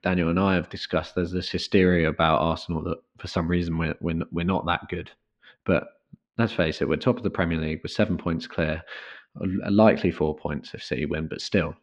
Daniel and I have discussed. There's this hysteria about Arsenal that for some reason we're, we're not that good, but. Let's face it. We're top of the Premier League. with seven points clear. Likely four points if City win. But still,